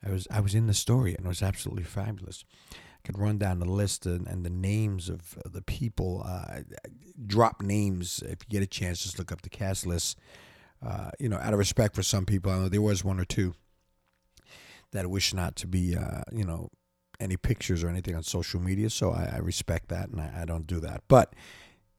I was, I was in the story and it was absolutely fabulous. I could run down the list and, and the names of the people. Uh, drop names if you get a chance. Just look up the cast list. Uh, you know, out of respect for some people, I know there was one or two that wish not to be. Uh, you know, any pictures or anything on social media. So I, I respect that and I, I don't do that. But